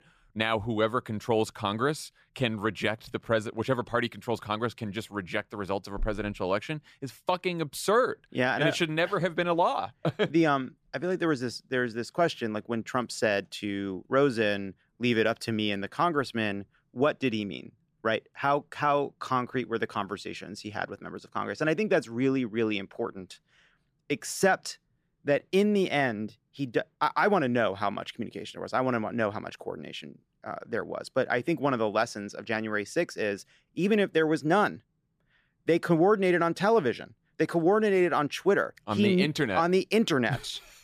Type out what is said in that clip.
now whoever controls Congress can reject the president whichever party controls Congress can just reject the results of a presidential election is fucking absurd yeah and, and I, it should never have been a law the um I feel like there was this there's this question like when Trump said to Rosen leave it up to me and the congressman what did he mean right how how concrete were the conversations he had with members of Congress and I think that's really really important except that in the end, he d- I, I want to know how much communication there was. I want to know how much coordination uh, there was. But I think one of the lessons of January six is even if there was none, they coordinated on television. They coordinated on Twitter. On he, the internet. On the internet,